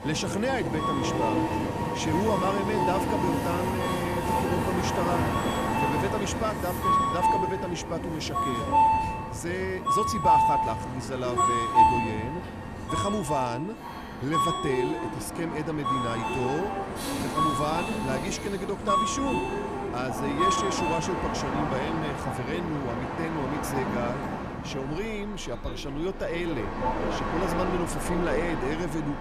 לשכנע את בית המשפט שהוא אמר אמת דווקא באותן אה, חקירות במשטרה. ובבית המשפט, דווקא, דווקא בבית המשפט הוא משקר. זאת סיבה אחת להכריז עליו עד עוין, וכמובן לבטל את הסכם עד המדינה איתו, וכמובן להגיש כנגדו כתב אישום. אז יש שורה של פרשנים בהם חברנו, עמיתנו עמית סגל, שאומרים שהפרשנויות האלה, שכל הזמן מנופפים לעד ערב